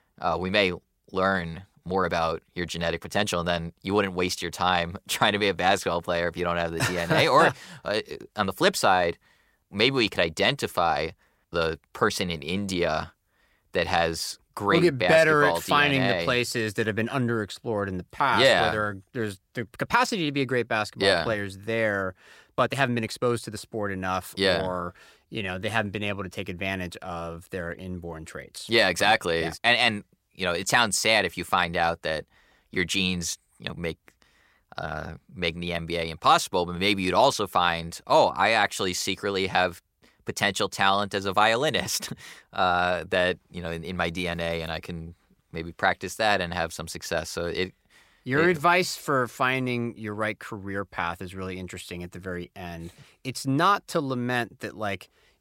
Uh, we may learn more about your genetic potential. And then you wouldn't waste your time trying to be a basketball player if you don't have the DNA. or uh, on the flip side, maybe we could identify the person in India. That has great. we we'll get basketball better at DNA. finding the places that have been underexplored in the past. Yeah, where there are, there's the capacity to be a great basketball yeah. player is there, but they haven't been exposed to the sport enough, yeah. or you know, they haven't been able to take advantage of their inborn traits. Yeah, exactly. Yeah. And and you know, it sounds sad if you find out that your genes, you know, make uh, make the NBA impossible. But maybe you'd also find, oh, I actually secretly have. Potential talent as a violinist uh, that, you know, in, in my DNA, and I can maybe practice that and have some success. So it. Your it, advice for finding your right career path is really interesting at the very end. It's not to lament that, like,